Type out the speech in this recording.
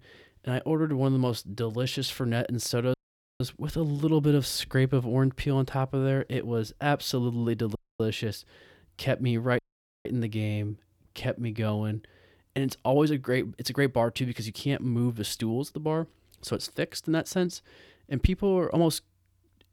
and I ordered one of the most delicious fernet and sodas with a little bit of scrape of orange peel on top of there. It was absolutely delicious. Kept me right in the game. Kept me going. And it's always a great. It's a great bar too because you can't move the stools at the bar, so it's fixed in that sense. And people are almost